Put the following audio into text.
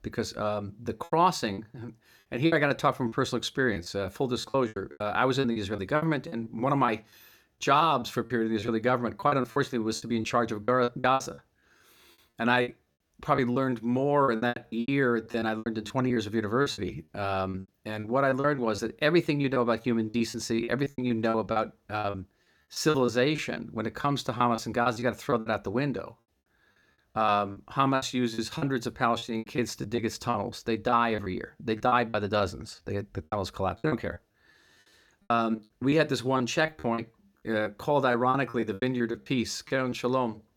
because um, the crossing, and here I got to talk from personal experience, uh, full disclosure. Uh, I was in the Israeli government, and one of my jobs for a period of the Israeli government, quite unfortunately, was to be in charge of Gar- Gaza. And I probably learned more in that year than I learned in twenty years of university. Um, and what I learned was that everything you know about human decency, everything you know about um, civilization, when it comes to Hamas and Gaza, you got to throw that out the window. Um, Hamas uses hundreds of Palestinian kids to dig its tunnels. They die every year. They die by the dozens. They, the tunnels collapse. They don't care. Um, we had this one checkpoint uh, called, ironically, the Vineyard of Peace, Keren Shalom.